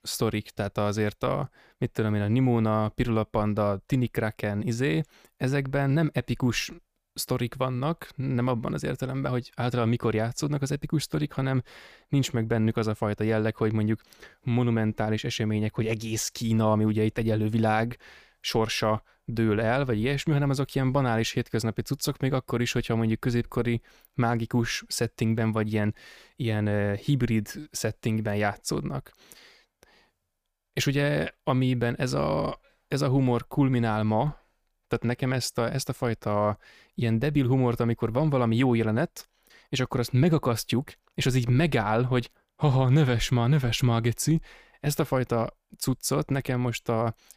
sztorik, tehát azért a, mit tudom én, a Nimona, Pirulapanda, a izé, ezekben nem epikus, sztorik vannak, nem abban az értelemben, hogy általában mikor játszódnak az epikus sztorik, hanem nincs meg bennük az a fajta jelleg, hogy mondjuk monumentális események, hogy egész Kína, ami ugye itt egy elővilág sorsa dől el, vagy ilyesmi, hanem azok ilyen banális hétköznapi cuccok, még akkor is, hogyha mondjuk középkori mágikus szettingben, vagy ilyen, ilyen hibrid szettingben játszódnak. És ugye amiben ez a, ez a humor kulminál ma, tehát nekem ezt a, ezt a fajta ilyen debil humort, amikor van valami jó jelenet, és akkor azt megakasztjuk, és az így megáll, hogy haha, neves ma, neves ma, geci. Ezt a fajta cuccot nekem most a,